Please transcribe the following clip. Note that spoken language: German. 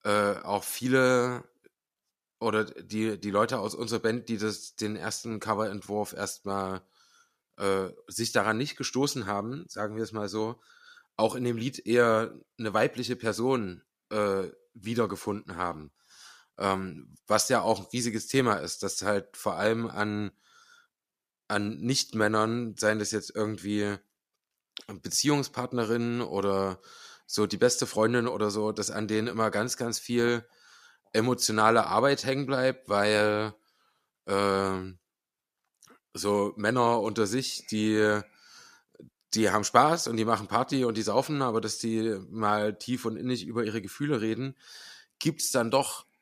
auch viele oder die, die Leute aus unserer Band, die das, den ersten Coverentwurf erstmal äh, sich daran nicht gestoßen haben, sagen wir es mal so, auch in dem Lied eher eine weibliche Person äh, wiedergefunden haben. Ähm, was ja auch ein riesiges Thema ist, dass halt vor allem an, an Nicht-Männern, seien das jetzt irgendwie Beziehungspartnerinnen oder so, die beste Freundin oder so, dass an denen immer ganz, ganz viel emotionale Arbeit hängen bleibt, weil äh, so Männer unter sich, die, die haben Spaß und die machen Party und die saufen, aber dass die mal tief und innig über ihre Gefühle reden, gibt es dann doch